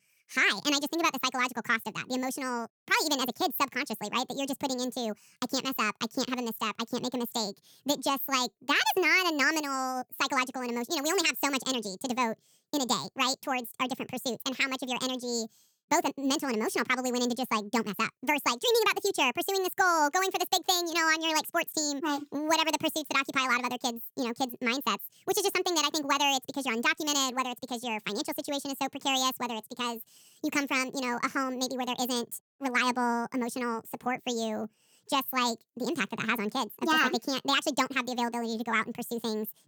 high. And I just think about the psychological cost of that, the emotional, probably even as a kid, subconsciously, right, that you're just putting into. I can't mess up. I can't have a misstep. I can't make a mistake. That just like that is not a nominal psychological and emotional. You know, we only have so much energy to devote in a day, right? Towards our different pursuits and how much of your energy both mental and emotional probably went into just like don't mess up versus like dreaming about the future pursuing this goal going for this big thing you know on your like sports team right whatever the pursuits that occupy a lot of other kids you know kids mindsets which is just something that i think whether it's because you're undocumented whether it's because your financial situation is so precarious whether it's because you come from you know a home maybe where there isn't reliable emotional support for you just like the impact that that has on kids, of yeah. just like they can't, they actually don't have the availability to go out and pursue things